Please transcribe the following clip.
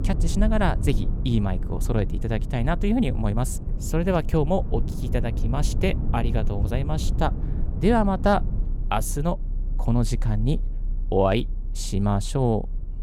キャッチしながら、ぜひ、いいマイクを揃えていただきたいなというふうに思います。それでは今日もお聴きいただきまして、ありがとうございました。ではまた、明日のこの時間にお会いしましょう。